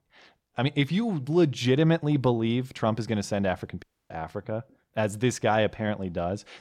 I mean, if you legitimately believe Trump is gonna send African people to Africa, as this guy apparently does,